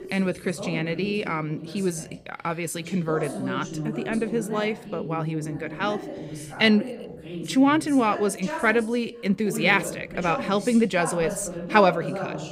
and with Christianity. Um, he was obviously converted not at the end of his life, but while he was in good health. And wantanwa was incredibly enthusiastic about helping the Jesuits however he could.